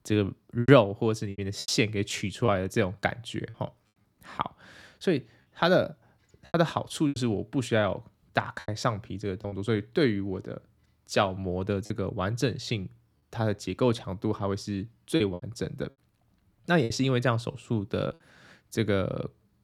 这个肉或者是里面的线给取出来的这种感觉，哈，好，所以它的它的好处就是我不需要打开上皮这个动作，所以对于我的角膜的这个完整性，它的结构强度还会是最完整的。那也是因为这样手术的这个